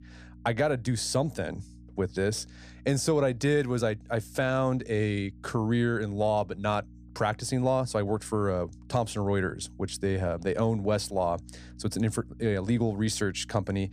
i gotta do something with this and so what i did was i i found a career in law but not Practicing law, so I worked for uh, Thompson Reuters, which they have, they own Westlaw. So it's an inf- a legal research company,